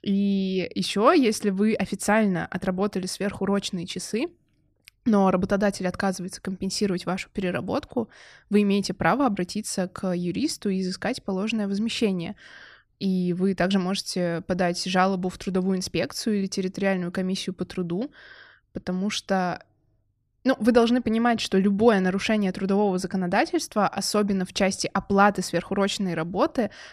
И еще, если вы официально отработали сверхурочные часы, но работодатель отказывается компенсировать вашу переработку, вы имеете право обратиться к юристу и изыскать положенное возмещение. И вы также можете подать жалобу в трудовую инспекцию или территориальную комиссию по труду, потому что... Ну, вы должны понимать, что любое нарушение трудового законодательства, особенно в части оплаты сверхурочной работы,